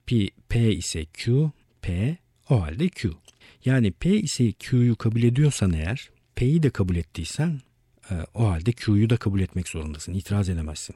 P, P ise Q, P o halde Q. Yani P ise Q'yu kabul ediyorsan eğer, P'yi de kabul ettiysen o halde Q'yu da kabul etmek zorundasın, itiraz